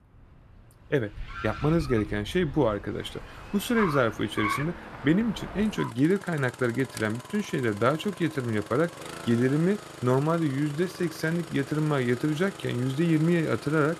Evet Yapmanız gereken şey bu arkadaşlar. Bu süre zarfı içerisinde benim için en çok gelir kaynakları getiren bütün şeyler daha çok yatırım yaparak gelirimi normalde yüzde seksenlik yatırıma yatıracakken yüzde yirmiye yatırarak